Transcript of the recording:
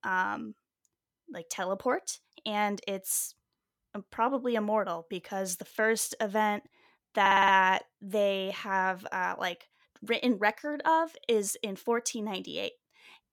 um, like teleport, and it's. Probably immortal because the first event that they have uh, like written record of is in 1498,